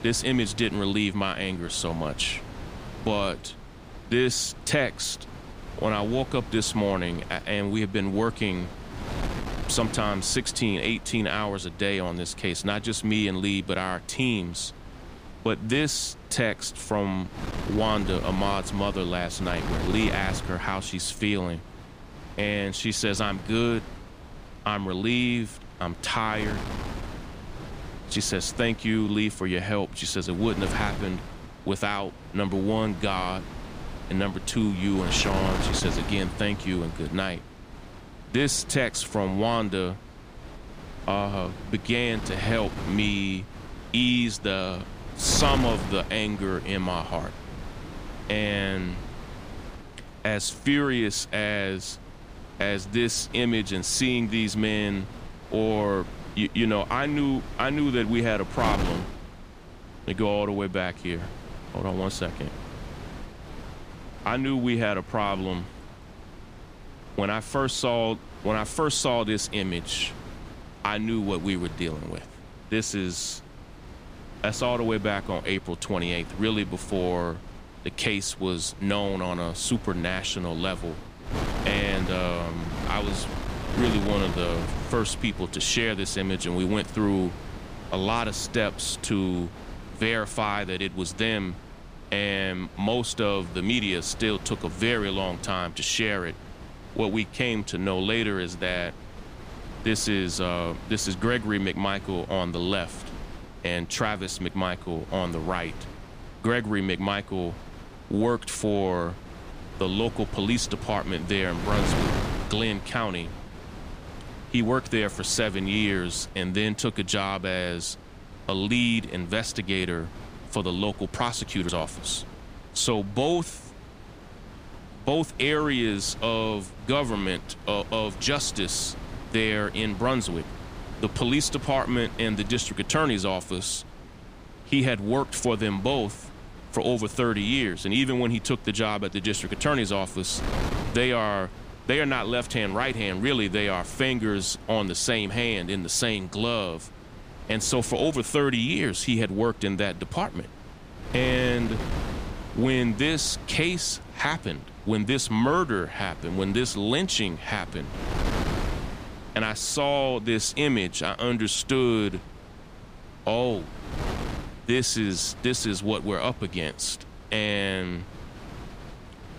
This image didn't relieve my anger so much, but this text. When I woke up this morning, and we have been working sometimes 16, 18 hours a day on this case, not just me and Lee, but our teams. But this text from Wanda, Ahmad's mother, last night, where Lee asked her how she's feeling. And she says, I'm good. I'm relieved. I'm tired. She says, Thank you, Lee, for your help. She says, It wouldn't have happened without number one, God number two you and sean she says again thank you and good night this text from wanda uh, began to help me ease the some of the anger in my heart and as furious as as this image and seeing these men or you, you know i knew i knew that we had a problem they go all the way back here hold on one second I knew we had a problem when I first saw when I first saw this image. I knew what we were dealing with. This is that's all the way back on April twenty eighth, really before the case was known on a super national level, and um, I was really one of the first people to share this image, and we went through a lot of steps to verify that it was them and most of the media still took a very long time to share it what we came to know later is that this is, uh, this is gregory mcmichael on the left and travis mcmichael on the right gregory mcmichael worked for the local police department there in brunswick glenn county he worked there for seven years and then took a job as a lead investigator for the local prosecutor's office so both both areas of government uh, of justice there in brunswick the police department and the district attorney's office he had worked for them both for over 30 years and even when he took the job at the district attorney's office they are they are not left hand right hand really they are fingers on the same hand in the same glove and so for over 30 years he had worked in that department. And when this case happened, when this murder happened, when this lynching happened, and I saw this image, I understood oh this is this is what we're up against. And